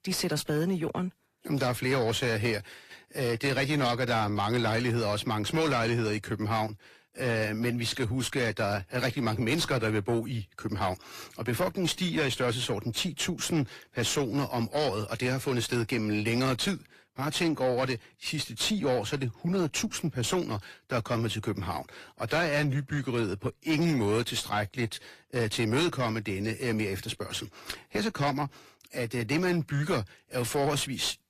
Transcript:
de sætter spaden i jorden? Jamen, der er flere årsager her. Det er rigtigt nok, at der er mange lejligheder, også mange små lejligheder i København men vi skal huske, at der er rigtig mange mennesker, der vil bo i København. Og befolkningen stiger i størrelsesorden 10.000 personer om året, og det har fundet sted gennem længere tid. Bare tænk over det, de sidste 10 år, så er det 100.000 personer, der er kommet til København. Og der er nybyggeriet på ingen måde tilstrækkeligt til at imødekomme denne mere efterspørgsel. Her så kommer, at det man bygger, er jo forholdsvis